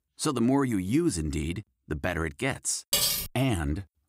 So the more you use Indeed, the better it gets. And